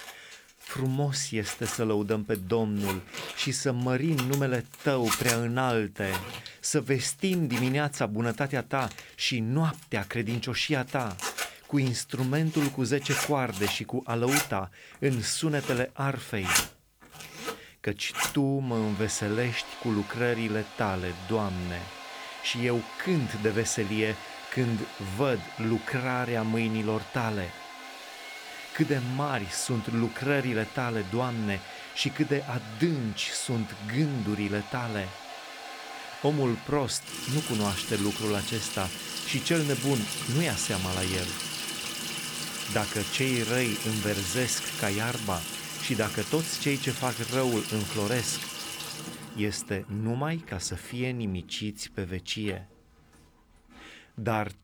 Frumos este să lăudăm pe Domnul și să mărim numele Tău prea înalte, să vestim dimineața bunătatea Ta și noaptea credincioșia Ta, cu instrumentul cu zece coarde și cu alăuta în sunetele arfei. Căci tu mă înveselești cu lucrările tale, Doamne, și eu când de veselie, când văd lucrarea mâinilor tale. Cât de mari sunt lucrările tale, Doamne, și cât de adânci sunt gândurile tale! Omul prost nu cunoaște lucrul acesta, și cel nebun nu ia seama la el. Dacă cei răi înverzesc ca iarba, și dacă toți cei ce fac răul înfloresc, este numai ca să fie nimiciți pe vecie. Dar